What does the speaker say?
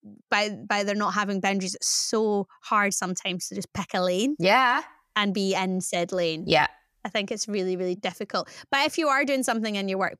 by by they're not having boundaries. It's so hard sometimes to just pick a lane. Yeah, and be in said lane. Yeah, I think it's really really difficult. But if you are doing something in your